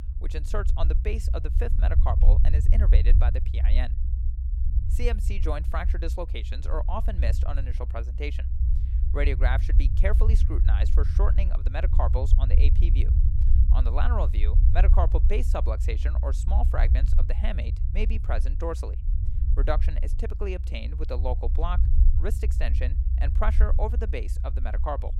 which inserts on the base of the fifth metacarpal and is innervated by the pin cmc joint fracture dislocations are often missed on initial presentation Radiographs should be carefully scrutinized for shortening of the metacarpals on the AP view. On the lateral view, metacarpal base subluxation or small fragments of the hamate may be present dorsally. Reduction is typically obtained with a local block, wrist extension, and pressure over the base of the metacarpal.